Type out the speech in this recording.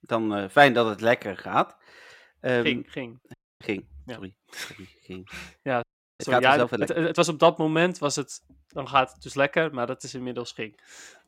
dan uh, fijn dat het lekker gaat. Um, ging, ging. Ging. Sorry. Ja, Sorry. Ja, het, sorry, gaat ja, ja lekker. Het, het, het was op dat moment, was het, dan gaat het dus lekker, maar dat is inmiddels geen.